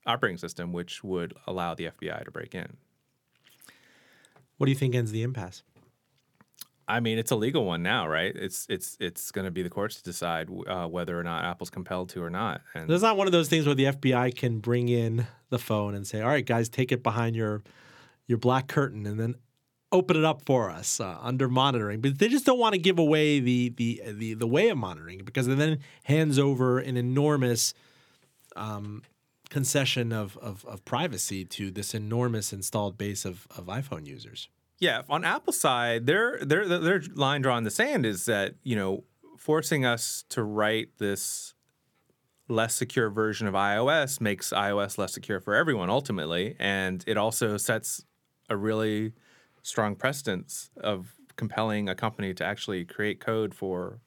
operating system, which would allow the FBI to break in. What do you think ends the impasse? i mean it's a legal one now right it's, it's, it's going to be the courts to decide uh, whether or not apple's compelled to or not it's and- not one of those things where the fbi can bring in the phone and say all right guys take it behind your, your black curtain and then open it up for us uh, under monitoring but they just don't want to give away the, the, the, the way of monitoring because then hands over an enormous um, concession of, of, of privacy to this enormous installed base of, of iphone users yeah, on Apple's side, their their their line drawn in the sand is that you know forcing us to write this less secure version of iOS makes iOS less secure for everyone ultimately, and it also sets a really strong precedence of compelling a company to actually create code for